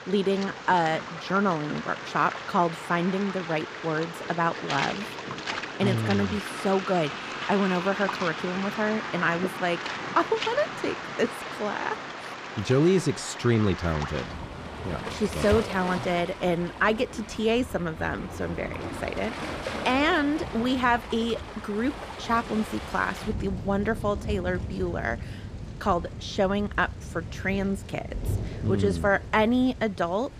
leading a journaling workshop called Finding the Right Words About Love. And it's mm. going to be so good. I went over her curriculum with her and I was like, I want to take this class. Jolie is extremely talented. Yeah. She's so that. talented, and I get to TA some of them. So I'm very excited. And we have a group chaplaincy class with the wonderful Taylor Bueller called Showing Up for Trans Kids, which mm. is for any adult